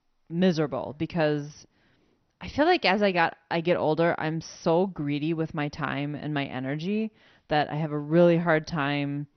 miserable because I feel like as i got I get older, I'm so greedy with my time and my energy that I have a really hard time